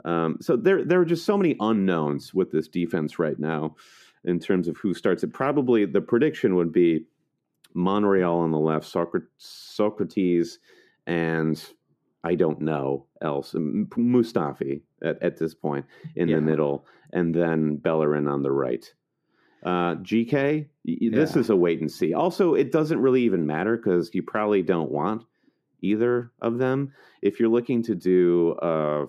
so there there are just so many unknowns with this defense right now in terms of who starts it probably the prediction would be monreal on the left socrates socrates and i don't know else mustafi at, at this point in yeah. the middle and then bellerin on the right uh gk this yeah. is a wait and see also it doesn't really even matter because you probably don't want either of them if you're looking to do a